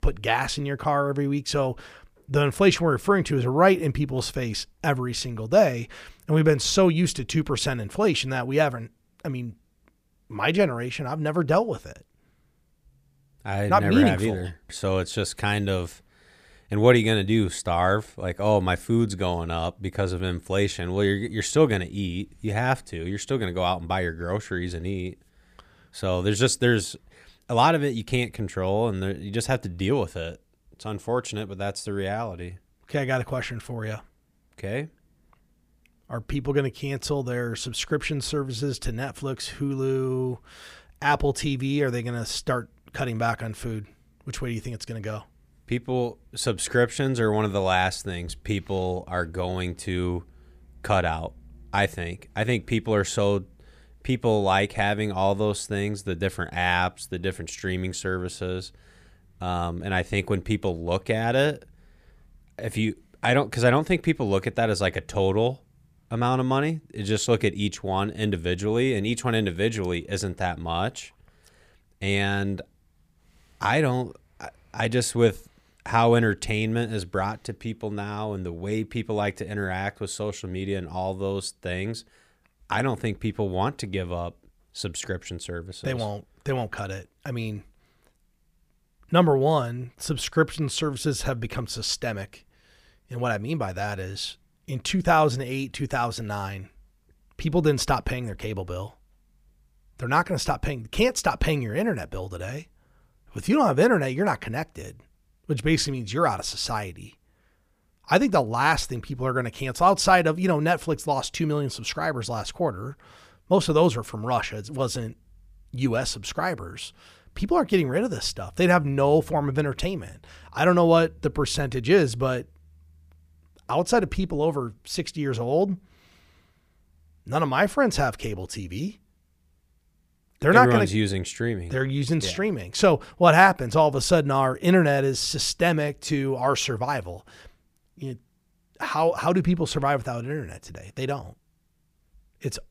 put gas in your car every week. So. The inflation we're referring to is right in people's face every single day. And we've been so used to 2% inflation that we haven't, I mean, my generation, I've never dealt with it. I Not never have either. So it's just kind of, and what are you going to do? Starve? Like, oh, my food's going up because of inflation. Well, you're, you're still going to eat. You have to. You're still going to go out and buy your groceries and eat. So there's just, there's a lot of it you can't control and there, you just have to deal with it. It's unfortunate, but that's the reality. Okay, I got a question for you. Okay. Are people going to cancel their subscription services to Netflix, Hulu, Apple TV? Or are they going to start cutting back on food? Which way do you think it's going to go? People, subscriptions are one of the last things people are going to cut out, I think. I think people are so, people like having all those things, the different apps, the different streaming services. Um, and I think when people look at it, if you I don't because I don't think people look at that as like a total amount of money. They just look at each one individually and each one individually isn't that much. And I don't I, I just with how entertainment is brought to people now and the way people like to interact with social media and all those things, I don't think people want to give up subscription services. they won't they won't cut it. I mean, Number one, subscription services have become systemic. And what I mean by that is in 2008, 2009, people didn't stop paying their cable bill. They're not going to stop paying, can't stop paying your internet bill today. If you don't have internet, you're not connected, which basically means you're out of society. I think the last thing people are going to cancel outside of, you know, Netflix lost 2 million subscribers last quarter. Most of those are from Russia, it wasn't US subscribers. People aren't getting rid of this stuff. They'd have no form of entertainment. I don't know what the percentage is, but outside of people over 60 years old, none of my friends have cable TV. They're Everyone's not going to using streaming. They're using yeah. streaming. So what happens? All of a sudden, our internet is systemic to our survival. You know, how how do people survive without internet today? They don't. It's